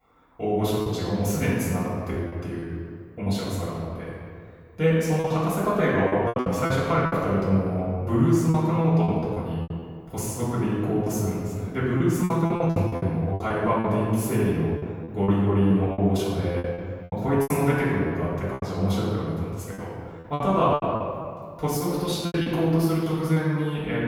大御所たちがもうすでにつながってるっていう面白さがあって。で、その博士課程が終わった後に最初彼ら二人ともブルース・マクノートンのとこにポス族で行こうとするんですね。で、ブルース・マクノートンっていうのもこう会話の電気整理のゴリゴリの大御所で、こいつも出てくるのかっていう感じで面白く読んでたんですけど、ただ、ポス族として行こうとする直前に、えっ